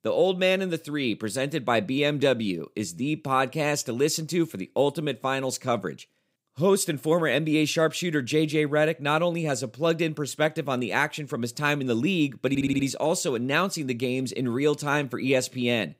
The Old Man and the Three, presented by BMW, is the podcast to listen to for the ultimate finals coverage. Host and former NBA sharpshooter JJ Reddick not only has a plugged in perspective on the action from his time in the league, but he's also announcing the games in real time for ESPN.